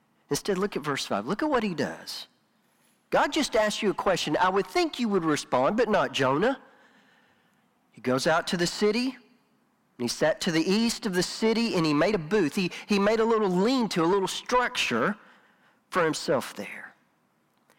Instead, look at verse 5. Look at what he does. God just asked you a question. I would think you would respond, but not Jonah. He goes out to the city, and he sat to the east of the city and he made a booth. He he made a little lean-to, a little structure for himself there.